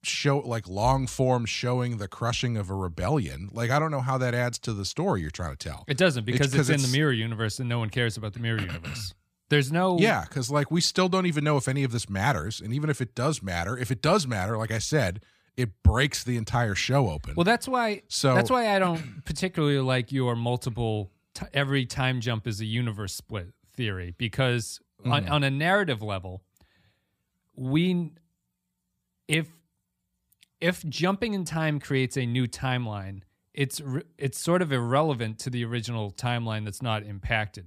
Show like long form showing the crushing of a rebellion. Like, I don't know how that adds to the story you're trying to tell. It doesn't because it's, it's, it's in the mirror universe and no one cares about the mirror universe. There's no, yeah, because like we still don't even know if any of this matters. And even if it does matter, if it does matter, like I said, it breaks the entire show open. Well, that's why so that's why I don't particularly like your multiple t- every time jump is a universe split theory because mm. on, on a narrative level, we if if jumping in time creates a new timeline, it's it's sort of irrelevant to the original timeline. That's not